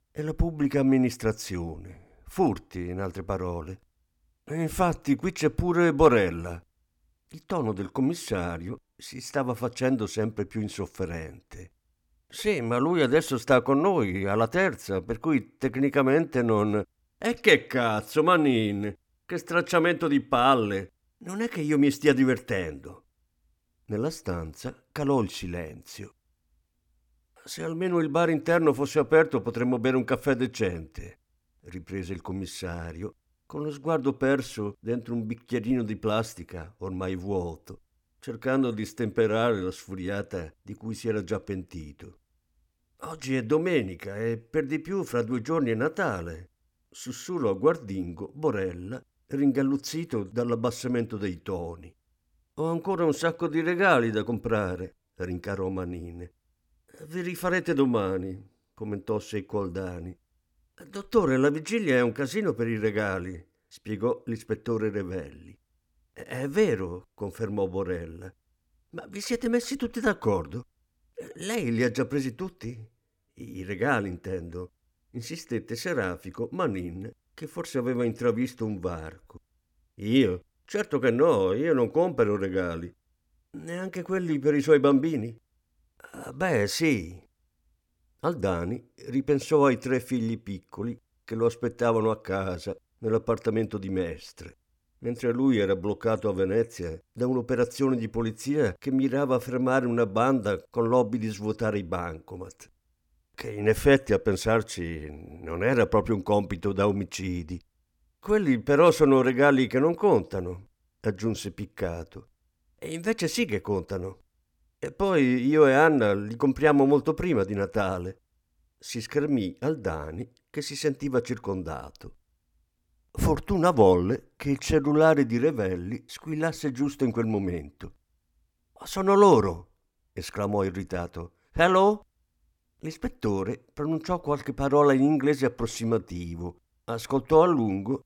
e la pubblica amministrazione, furti, in altre parole. E infatti qui c'è pure Borella. Il tono del commissario si stava facendo sempre più insofferente. Sì, ma lui adesso sta con noi, alla terza, per cui tecnicamente non... E eh, che cazzo, Manin? Che stracciamento di palle! Non è che io mi stia divertendo. Nella stanza calò il silenzio. Se almeno il bar interno fosse aperto potremmo bere un caffè decente, riprese il commissario, con lo sguardo perso dentro un bicchierino di plastica ormai vuoto, cercando di stemperare la sfuriata di cui si era già pentito. Oggi è domenica e per di più fra due giorni è Natale. Sussurò a guardingo Borella, ringalluzzito dall'abbassamento dei toni. Ho ancora un sacco di regali da comprare, rincarò Manine. Vi rifarete domani, commentò Sei Coldani. Dottore, la vigilia è un casino per i regali, spiegò l'ispettore Revelli. È vero, confermò Borella. Ma vi siete messi tutti d'accordo? Lei li ha già presi tutti? «I regali, intendo», insistette Serafico Manin, che forse aveva intravisto un varco. «Io? Certo che no, io non compro regali. Neanche quelli per i suoi bambini? Beh, sì!» Aldani ripensò ai tre figli piccoli che lo aspettavano a casa, nell'appartamento di Mestre, mentre lui era bloccato a Venezia da un'operazione di polizia che mirava a fermare una banda con l'hobby di svuotare i bancomat. Che in effetti a pensarci non era proprio un compito da omicidi. Quelli però sono regali che non contano, aggiunse Piccato. E invece sì che contano. E poi io e Anna li compriamo molto prima di Natale. Si schermì al Dani che si sentiva circondato. Fortuna volle che il cellulare di Revelli squillasse giusto in quel momento. Ma sono loro, esclamò irritato. Hello? L'ispettore pronunciò qualche parola in inglese approssimativo, ascoltò a lungo